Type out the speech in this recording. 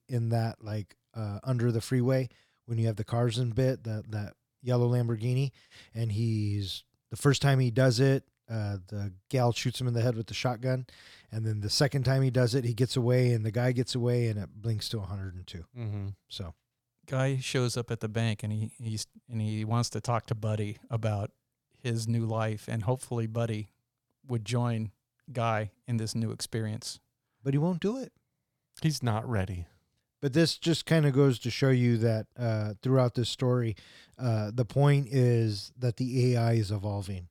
in that like uh, under the freeway when you have the cars in bit that that yellow Lamborghini, and he's the first time he does it. Uh, the gal shoots him in the head with the shotgun, and then the second time he does it, he gets away and the guy gets away and it blinks to hundred and two. Mm-hmm. So. Guy shows up at the bank and he, he's, and he wants to talk to Buddy about his new life. And hopefully, Buddy would join Guy in this new experience. But he won't do it. He's not ready. But this just kind of goes to show you that uh, throughout this story, uh, the point is that the AI is evolving